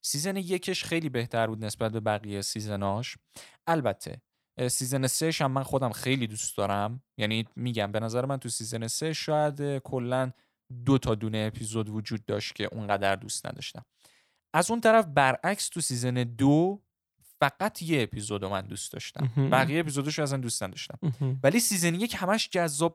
سیزن یکش خیلی بهتر بود نسبت به بقیه سیزناش البته سیزن سهش هم من خودم خیلی دوست دارم یعنی میگم به نظر من تو سیزن سه شاید دو تا دونه اپیزود وجود داشت که اونقدر دوست نداشتم از اون طرف برعکس تو سیزن دو فقط یه اپیزودو من دوست داشتم بقیه اپیزودش رو ازن دوست نداشتم ولی سیزن یک همش